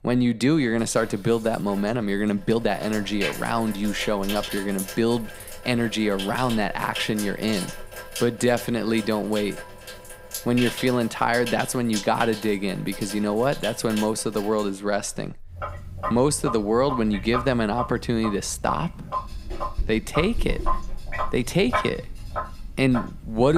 when you do you're gonna start to build that momentum you're gonna build that energy around you showing up you're gonna build energy around that action you're in but definitely don't wait when you're feeling tired that's when you got to dig in because you know what that's when most of the world is resting most of the world when you give them an opportunity to stop they take it. They take it. And what